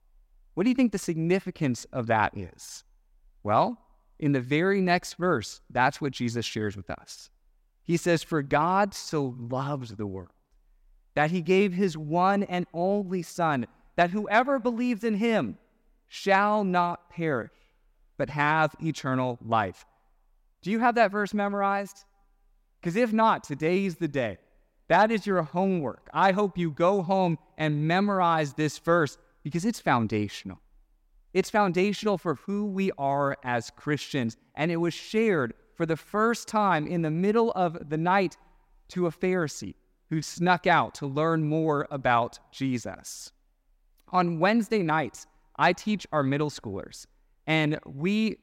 What do you think the significance of that is? Well, in the very next verse, that's what Jesus shares with us. He says, "For God so loved the world, that He gave His one and only Son that whoever believes in Him shall not perish, but have eternal life." Do you have that verse memorized? Because if not, today is the day. That is your homework. I hope you go home and memorize this verse because it's foundational. It's foundational for who we are as Christians. And it was shared for the first time in the middle of the night to a Pharisee who snuck out to learn more about Jesus. On Wednesday nights, I teach our middle schoolers, and we